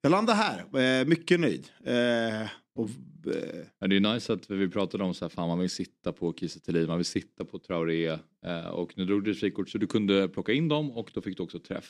Jag landade här, och är mycket nöjd. Eh, och, eh. Det är nice att vi pratade om att man vill sitta på till Liv, man vill sitta på Traoré. Eh, nu drog du ditt frikort så du kunde plocka in dem och då fick du också